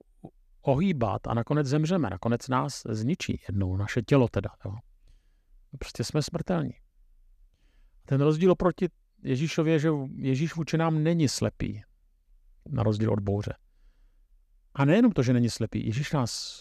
ohýbat a nakonec zemřeme, nakonec nás zničí jednou, naše tělo teda. Jo. Prostě jsme smrtelní. Ten rozdíl oproti Ježíšově, že Ježíš vůči nám není slepý, na rozdíl od bouře. A nejenom to, že není slepý. Ježíš nás